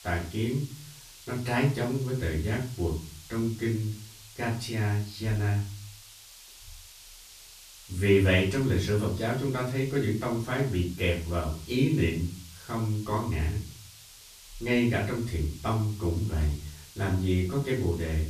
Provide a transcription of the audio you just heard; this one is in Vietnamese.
tà kiến. Nó trái chống với tờ giác buộc trong kinh Katyayana. Vì vậy, trong lịch sử Phật giáo, chúng ta thấy có những tông phái bị kẹt vào ý niệm không có ngã. Ngay cả trong thiền tông cũng vậy. Làm gì có cái bồ đề,